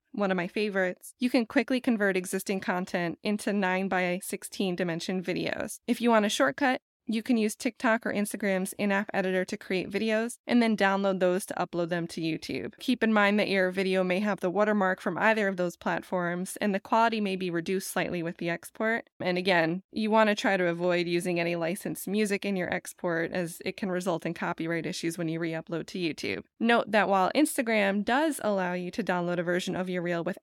one of my favorites, you can quickly convert existing content into 9 by 16 dimension videos. If you want a shortcut, you can use TikTok or Instagram's in app editor to create videos and then download those to upload them to YouTube. Keep in mind that your video may have the watermark from either of those platforms and the quality may be reduced slightly with the export. And again, you want to try to avoid using any licensed music in your export as it can result in copyright issues when you re upload to YouTube. Note that while Instagram does allow you to download a version of your reel